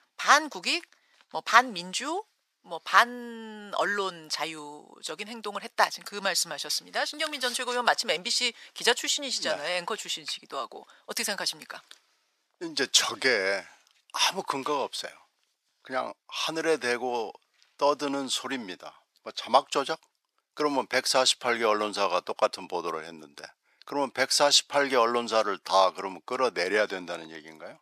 반국익, 뭐 반민주, 뭐 반언론자유적인 행동을 했다. 지금 그 말씀하셨습니다. 신경민 전 최고위원 마침 MBC 기자 출신이시잖아요. 네. 앵커 출신이시기도 하고 어떻게 생각하십니까? 이제 저게 아무 근거가 없어요. 그냥 하늘에 대고 떠드는 소리입니다 뭐 자막 조작? 그러면 148개 언론사가 똑같은 보도를 했는데 그러면 148개 언론사를 다 그러면 끌어내려야 된다는 얘기인가요? 어.